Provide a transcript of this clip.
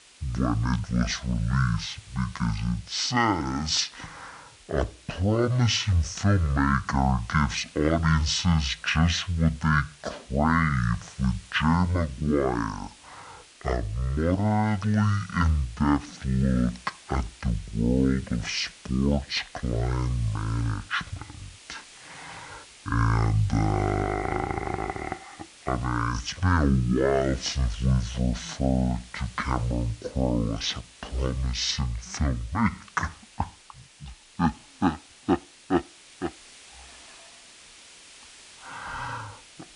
when it was released because it says a promising filmmaker gives audiences just what they crave with Jerry Maguire: a moderately in-depth look at the world of sports client management. And uh, I mean, it's been a while since we've referred to Cameron Crowe as a promising filmmaker.